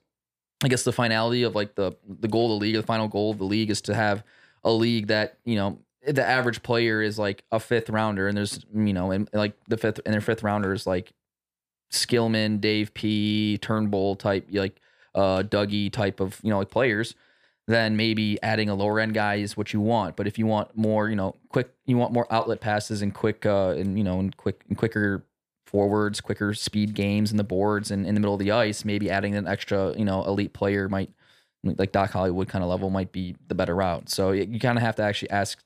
I guess the finality of like the, the goal of the league, or the final goal of the league is to have a league that you know the average player is like a fifth rounder, and there's you know and, like the fifth and their fifth rounder is like Skillman, Dave P, Turnbull type like. Uh, dougie type of you know like players then maybe adding a lower end guy is what you want but if you want more you know quick you want more outlet passes and quick uh and you know and quick and quicker forwards quicker speed games and the boards and in the middle of the ice maybe adding an extra you know elite player might like doc hollywood kind of level might be the better route so you kind of have to actually ask